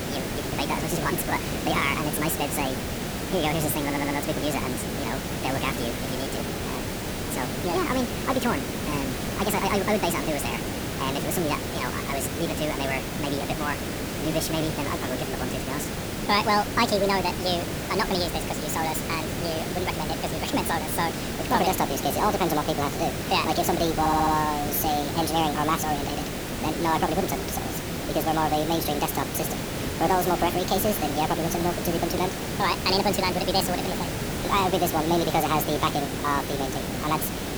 you you can debate that as much as you want but they are and it's nice to be able to say here you go here's this thing loads of people use it and you know they'll look after you if you need to um so yeah, yeah i mean i'd be torn um i guess i i, I would base it on who was there and um, if it was somebody that, you know, I was leaving it to and they were maybe a bit more noobish maybe, then I'd probably would give them Ubuntu, to be honest. All right. Well, IKEA, we know that you are not going to use this because you use Solus and you wouldn't recommend it because you would recommend Solus. So we could well, probably for a desktop use case, it all depends on what people have to do. Yeah. Like if somebody was say engineering or maths orientated, then no, I probably wouldn't send them to Solus. Because we're more of a mainstream desktop system. For those more periphery cases, then yeah, I probably would send them over to the Ubuntu land. All right. And in Ubuntu land, would it be this or would it be a flavor? It would be this one, mainly because it has the backing of the main team. And that's